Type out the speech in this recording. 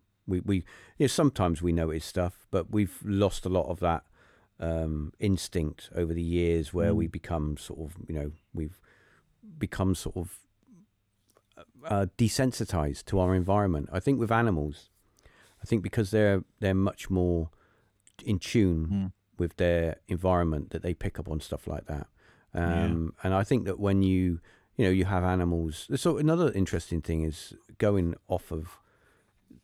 we we you know sometimes we know stuff, but we've lost a lot of that um, instinct over the years. Where mm. we become sort of you know we've become sort of uh, desensitized to our environment. I think with animals, I think because they're they're much more in tune mm. with their environment that they pick up on stuff like that. Um, yeah. And I think that when you you know you have animals, so another interesting thing is going off of